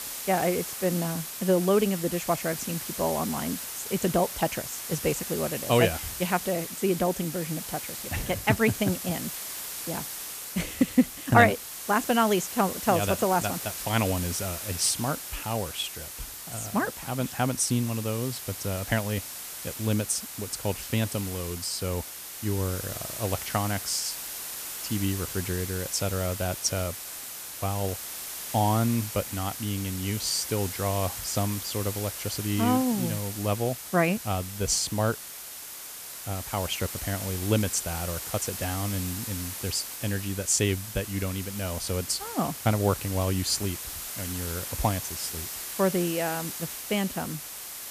yeah it's been uh, the loading of the dishwasher I've seen people online it's, it's adult Tetris is basically what it is oh, like yeah. you have to it's the adulting version of Tetris you have to get everything in yeah All right last but not least tell, tell yeah, us that, what's the last that, one that final one is uh, a smart power strip a uh, smart power strip. haven't haven't seen one of those but uh, apparently it limits what's called phantom loads so your uh, electronics, tv refrigerator etc that uh while on but not being in use still draw some sort of electricity oh. you know level right uh, the smart uh, power strip apparently limits that or cuts it down and and there's energy that's saved that you don't even know so it's oh. kind of working while you sleep and your appliances sleep for the um, the phantom